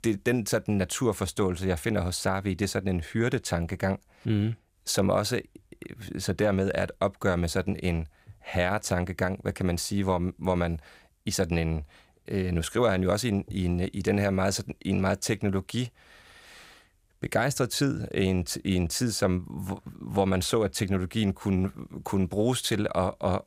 det er den sådan naturforståelse, jeg finder hos Savi, det er sådan en hyrdetankegang, mm. som også så dermed er at opgøre med sådan en herretankegang, hvad kan man sige, hvor, hvor man i sådan en, øh, nu skriver han jo også i, en, i, en, i den her meget, meget begejstret tid, i en, i en tid, som, hvor man så, at teknologien kunne, kunne bruges til at, at,